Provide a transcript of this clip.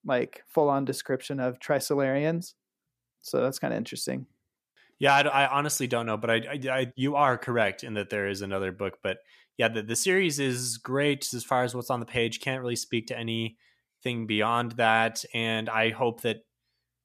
like full on description of trisolarians. So that's kind of interesting. Yeah, I, I honestly don't know, but I, I, I, you are correct in that there is another book. But yeah, the the series is great as far as what's on the page. Can't really speak to anything beyond that. And I hope that